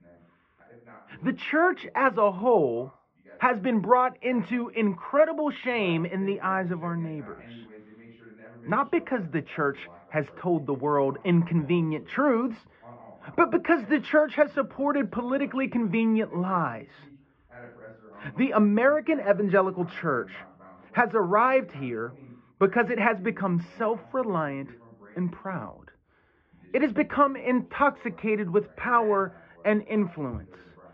The church as a whole has been brought into incredible shame in the eyes of our neighbors. Not because the church has told the world inconvenient truths, but because the church has supported politically convenient lies. The American evangelical church has arrived here because it has become self reliant and proud it has become intoxicated with power and influence